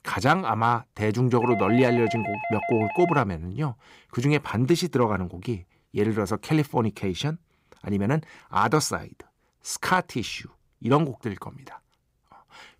가장 아마 대중적으로 널리 알려진 곡몇 곡을 꼽으라면요그 중에 반드시 들어가는 곡이 예를 들어서 캘리포니케이션 아니면은 아더사이드 스카티슈 이런 곡들일 겁니다.